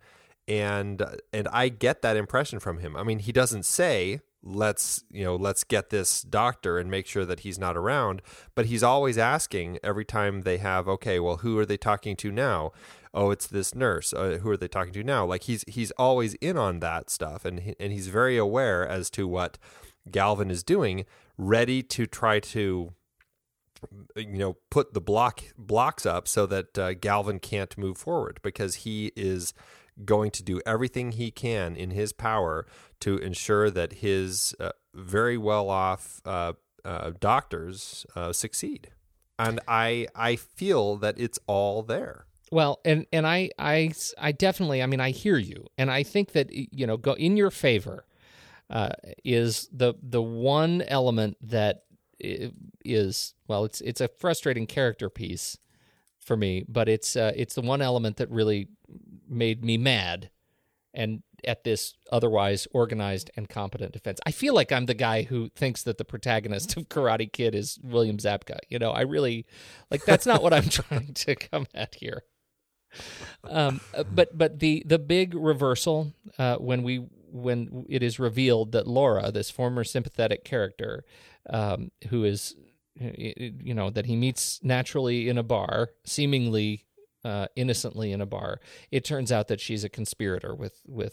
And and I get that impression from him. I mean, he doesn't say let's you know let's get this doctor and make sure that he's not around. But he's always asking every time they have okay. Well, who are they talking to now? Oh, it's this nurse. Uh, who are they talking to now? Like he's he's always in on that stuff, and he, and he's very aware as to what Galvin is doing, ready to try to you know put the block blocks up so that uh, Galvin can't move forward because he is going to do everything he can in his power to ensure that his uh, very well-off uh, uh, doctors uh, succeed. And I, I feel that it's all there. Well and, and I, I, I definitely I mean I hear you and I think that you know go in your favor uh, is the, the one element that is well it's it's a frustrating character piece me but it's uh it's the one element that really made me mad and at this otherwise organized and competent defense I feel like I'm the guy who thinks that the protagonist of karate kid is William Zapka you know I really like that's not what I'm trying to come at here um but but the the big reversal uh when we when it is revealed that Laura this former sympathetic character um who is you know that he meets naturally in a bar seemingly uh, innocently in a bar it turns out that she's a conspirator with